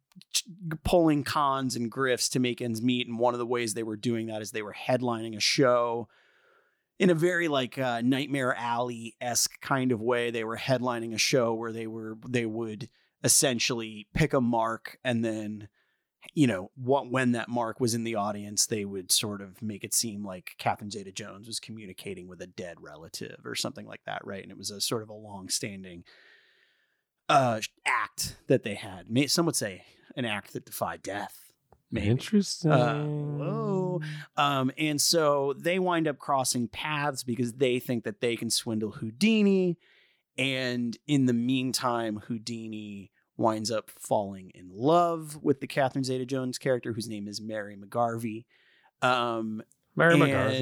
Pulling cons and grifts to make ends meet, and one of the ways they were doing that is they were headlining a show in a very like uh, Nightmare Alley esque kind of way. They were headlining a show where they were they would essentially pick a mark, and then you know what when that mark was in the audience, they would sort of make it seem like Captain zeta Jones was communicating with a dead relative or something like that, right? And it was a sort of a long standing uh, act that they had. Some would say. An act that defied death, maybe. interesting. Uh, oh. um, and so they wind up crossing paths because they think that they can swindle Houdini. And in the meantime, Houdini winds up falling in love with the Catherine Zeta-Jones character, whose name is Mary McGarvey. Um, Mary